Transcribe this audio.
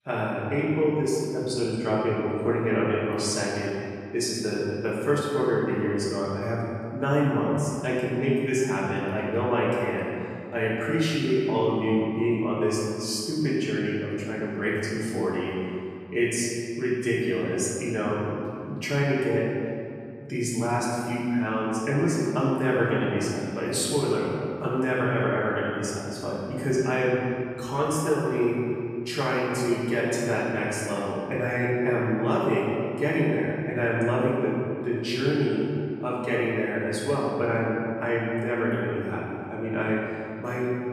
uh, April, this episode is dropping. I'm recording it on April second. This is the the first quarter of the year is gone. I have nine months. I can make this happen. I know I can. I appreciate all of you being on this stupid journey of trying to break 240. It's ridiculous, you know, trying to get these last few pounds. And listen, I'm never going to be satisfied. Spoiler alert. I'm never ever ever going to be satisfied because I am constantly trying to get to that next level. And I am loving getting there and I am loving the the journey of getting there as well, but I'm I'm never going to be happy. I mean, I my